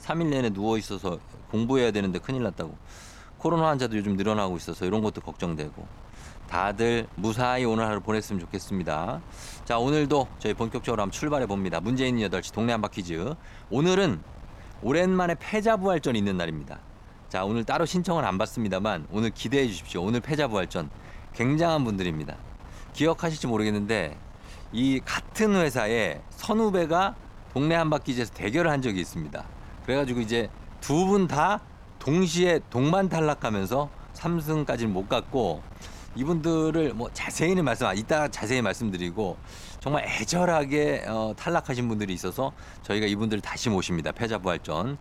3일 내내 누워있어서 공부해야 되는데 큰일 났다고. 코로나 환자도 요즘 늘어나고 있어서 이런 것도 걱정되고. 다들 무사히 오늘 하루 보냈으면 좋겠습니다. 자, 오늘도 저희 본격적으로 한번 출발해 봅니다. 문재인 8시 동네 한바퀴즈. 오늘은 오랜만에 폐자부활전 있는 날입니다. 자 오늘 따로 신청을 안 받습니다만 오늘 기대해 주십시오 오늘 패자부활전 굉장한 분들입니다 기억하실지 모르겠는데 이 같은 회사에 선후배가 동네 한 바퀴에서 대결을 한 적이 있습니다 그래 가지고 이제 두분다 동시에 동만 탈락하면서 (3승까지는) 못 갔고 이분들을 뭐~ 자세히는 말씀 안 있다가 자세히 말씀드리고 정말 애절하게 어, 탈락하신 분들이 있어서 저희가 이분들을 다시 모십니다 패자부활전